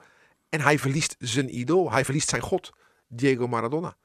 En hij verliest zijn idol. Hij verliest zijn god. Diego Maradona.